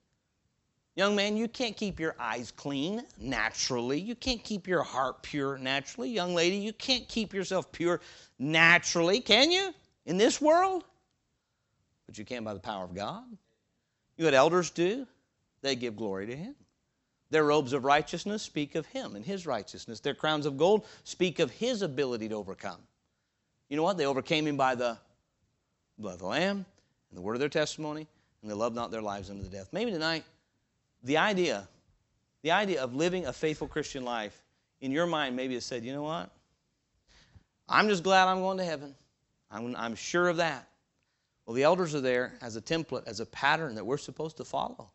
young man. You can't keep your eyes clean naturally. You can't keep your heart pure naturally, young lady. You can't keep yourself pure naturally, can you? In this world, but you can by the power of God. You what elders do? They give glory to Him. Their robes of righteousness speak of Him and His righteousness. Their crowns of gold speak of His ability to overcome. You know what? They overcame Him by the blood of the Lamb and the word of their testimony, and they loved not their lives unto the death. Maybe tonight, the idea, the idea of living a faithful Christian life, in your mind, maybe you said, "You know what? I'm just glad I'm going to heaven. I'm, I'm sure of that." Well, the elders are there as a template, as a pattern that we're supposed to follow